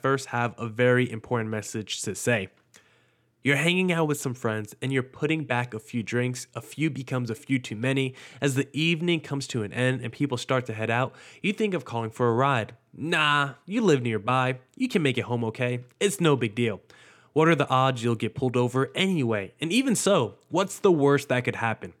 have a very important message to say. You're hanging out with some friends and you're putting back a few drinks, a few becomes a few too many. As the evening comes to an end and people start to head out, you think of calling for a ride. Nah, you live nearby, you can make it home okay, it's no big deal. What are the odds you'll get pulled over anyway? And even so, what's the worst that could happen?